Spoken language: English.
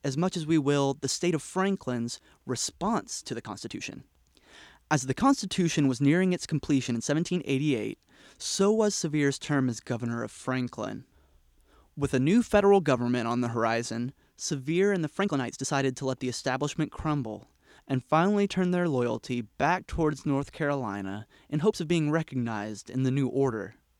as much as we will the state of Franklin's response to the Constitution. As the Constitution was nearing its completion in 1788, so was Severe's term as governor of Franklin. With a new federal government on the horizon, Sevier and the Franklinites decided to let the establishment crumble and finally turn their loyalty back towards North Carolina in hopes of being recognized in the new order